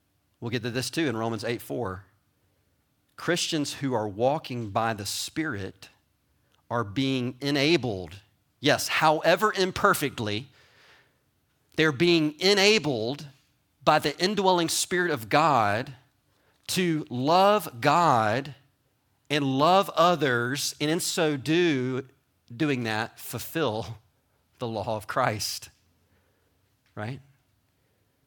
We'll get to this too in Romans 8 4. Christians who are walking by the Spirit are being enabled, yes, however imperfectly, they're being enabled by the indwelling Spirit of God to love God and love others and in so do doing that fulfill the law of Christ right